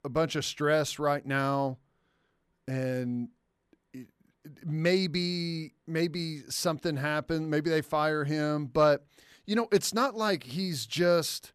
a bunch of stress right now, and maybe maybe something happened. Maybe they fire him. But you know, it's not like he's just.